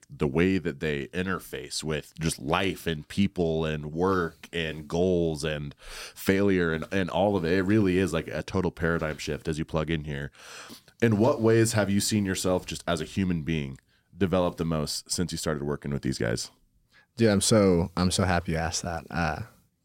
the way that they interface with just life and people and work and goals and failure and and all of it it really is like a total paradigm shift as you plug in here in what ways have you seen yourself just as a human being develop the most since you started working with these guys Yeah, i'm so i'm so happy you asked that